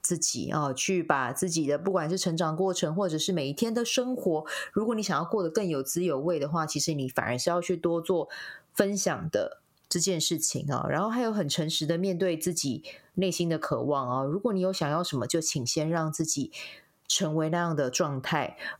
自己啊，去把自己的不管是成长过程，或者是每一天的生活，如果你想要过得更有滋有味的话，其实你反而是要去多做分享的这件事情啊。然后还有很诚实的面对自己内心的渴望啊。如果你有想要什么，就请先让自己成为那样的状态